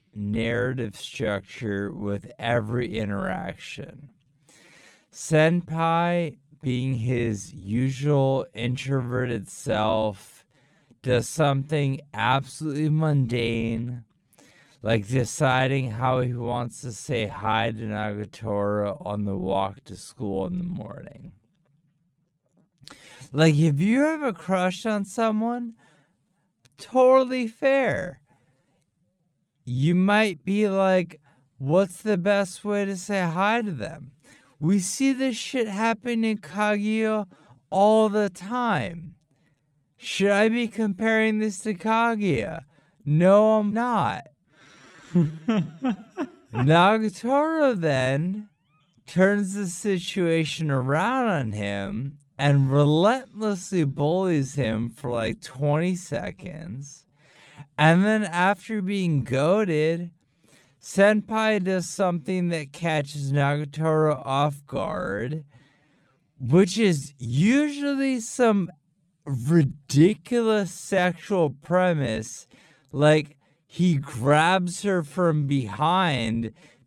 narrative structure with every interaction. Senpai, being his usual introverted self, does something absolutely mundane, like deciding how he wants to say hi to Nagatoro on the walk to school in the morning. Like, if you have a crush on someone, totally fair. You might be like, what's the best way to say hi to them? We see this shit happening in Kaguya all the time. Should I be comparing this to Kaguya? No, I'm not. Nagatoro then turns the situation around on him and relentlessly bullies him for like 20 seconds. And then, after being goaded, Senpai does something that catches Nagatoro off guard, which is usually some. Ridiculous sexual premise. Like he grabs her from behind